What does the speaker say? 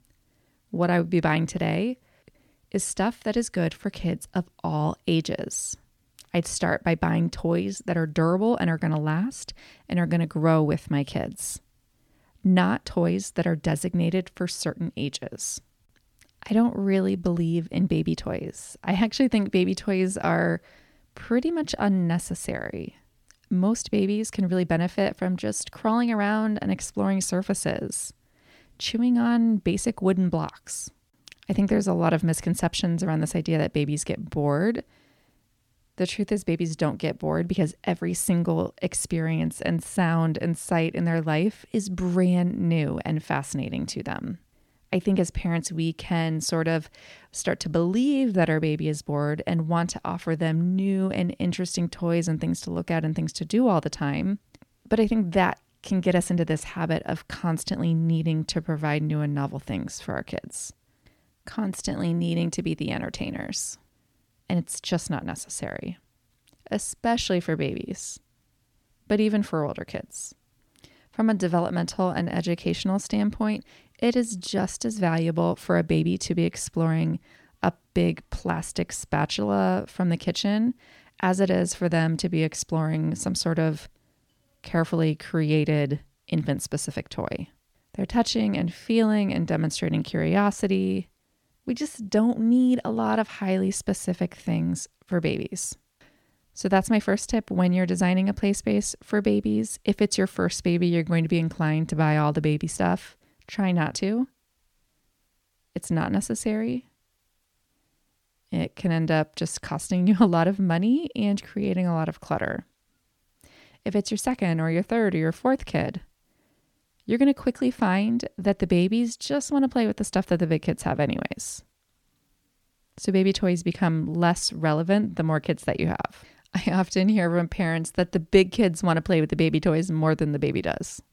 what I would be buying today. Is stuff that is good for kids of all ages. I'd start by buying toys that are durable and are gonna last and are gonna grow with my kids, not toys that are designated for certain ages. I don't really believe in baby toys. I actually think baby toys are pretty much unnecessary. Most babies can really benefit from just crawling around and exploring surfaces, chewing on basic wooden blocks. I think there's a lot of misconceptions around this idea that babies get bored. The truth is, babies don't get bored because every single experience and sound and sight in their life is brand new and fascinating to them. I think as parents, we can sort of start to believe that our baby is bored and want to offer them new and interesting toys and things to look at and things to do all the time. But I think that can get us into this habit of constantly needing to provide new and novel things for our kids. Constantly needing to be the entertainers. And it's just not necessary, especially for babies, but even for older kids. From a developmental and educational standpoint, it is just as valuable for a baby to be exploring a big plastic spatula from the kitchen as it is for them to be exploring some sort of carefully created infant specific toy. They're touching and feeling and demonstrating curiosity we just don't need a lot of highly specific things for babies. So that's my first tip when you're designing a play space for babies. If it's your first baby, you're going to be inclined to buy all the baby stuff. Try not to. It's not necessary. It can end up just costing you a lot of money and creating a lot of clutter. If it's your second or your third or your fourth kid, you're gonna quickly find that the babies just wanna play with the stuff that the big kids have, anyways. So baby toys become less relevant the more kids that you have. I often hear from parents that the big kids wanna play with the baby toys more than the baby does.